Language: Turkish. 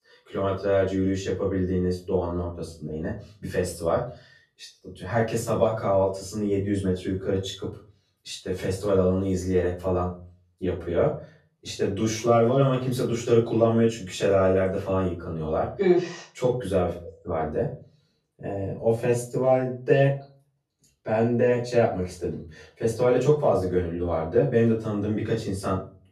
kilometrelerce yürüyüş yapabildiğiniz doğanın ortasında yine bir festival. İşte herkes sabah kahvaltısını 700 metre yukarı çıkıp işte festival alanını izleyerek falan yapıyor. İşte duşlar var ama kimse duşları kullanmıyor çünkü şelalelerde falan yıkanıyorlar. Üf. Çok güzel bir festivalde. Ee, o festivalde ben de şey yapmak istedim. Festivalde çok fazla gönüllü vardı. Benim de tanıdığım birkaç insan